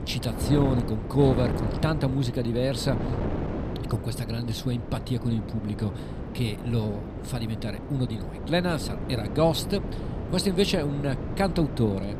citazioni, con cover, con tanta musica diversa con questa grande sua empatia con il pubblico che lo fa diventare uno di noi, Glenn Hansard era ghost. Questo invece è un cantautore